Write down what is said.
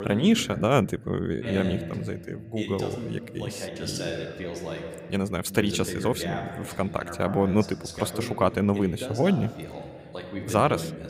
раніше, да, типу, я міг там зайти в Google якийсь і, я не знаю, в старі часи зовсім в ВКонтакті, або, ну, типу, просто шукати новини сьогодні, зараз.